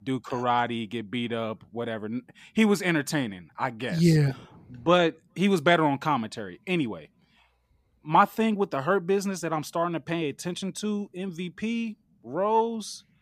do karate, get beat up, whatever. He was entertaining, I guess. Yeah. But he was better on commentary. Anyway, my thing with the hurt business that I'm starting to pay attention to MVP Rose.